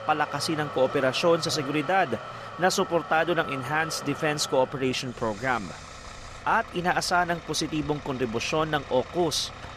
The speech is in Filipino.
palakasin ang kooperasyon sa seguridad na suportado ng Enhanced Defense Cooperation Program at inaasahan ng positibong kontribusyon ng AUKUS